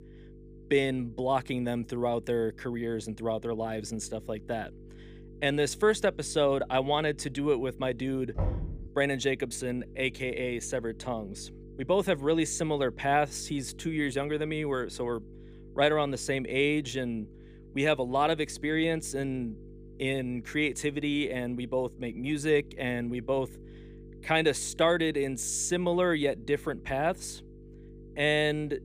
been blocking them throughout their careers and throughout their lives and stuff like that and this first episode i wanted to do it with my dude brandon jacobson aka severed tongues we both have really similar paths he's two years younger than me so we're right around the same age and we have a lot of experience in in creativity and we both make music and we both Kind of started in similar yet different paths and